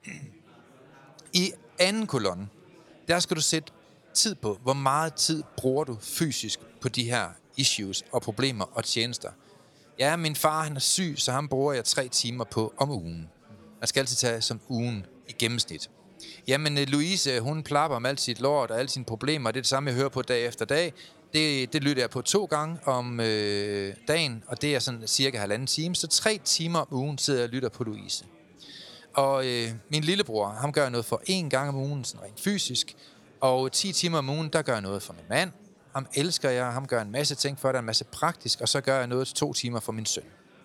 I anden kolonne, der skal du sætte tid på, hvor meget tid bruger du fysisk på de her issues og problemer og tjenester. Ja, min far han er syg, så han bruger jeg tre timer på om ugen. Man skal altid tage som ugen i gennemsnit. Jamen Louise, hun plapper om alt sit lort og alle sine problemer, og det er det samme jeg hører på dag efter dag. Det, det lytter jeg på to gange om øh, dagen, og det er sådan cirka halvanden time. Så tre timer om ugen sidder jeg og lytter på Louise. Og øh, min lillebror, ham gør noget for en gang om ugen sådan rent fysisk, og 10 timer om ugen, der gør jeg noget for min mand. Ham elsker jeg, ham gør jeg en masse ting for dig, en masse praktisk, og så gør jeg noget to timer for min søn.